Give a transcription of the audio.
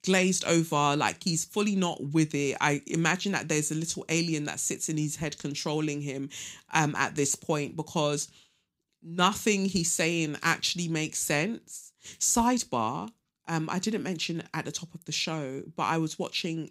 glazed over, like he's fully not with it. I imagine that there's a little alien that sits in his head controlling him um, at this point because nothing he's saying actually makes sense. Sidebar, um, I didn't mention at the top of the show, but I was watching,